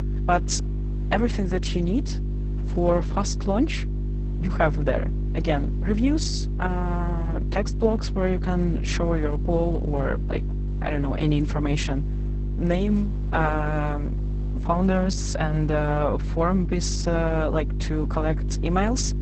but everything that you need for fast launch, you have there again, reviews, uh, text blocks where you can show your goal or, like, i don't know, any information, name, um, founders, and uh, form this, uh, like, to collect emails,